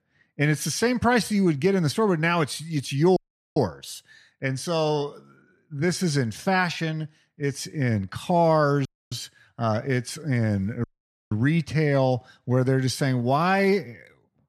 and it's the same price that you would get in the store but now it's, it's yours and so this is in fashion it's in cars uh, it's in retail where they're just saying why